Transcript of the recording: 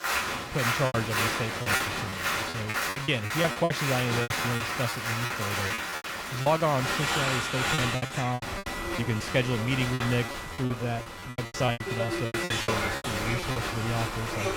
put in charge of an estate plan for someone. So again, if you have questions about any of this, you want to discuss it any further, just log on to CincinnatiEstatePlan.com you can schedule a meeting with nick through that website you can also access any of his free resources that he offers like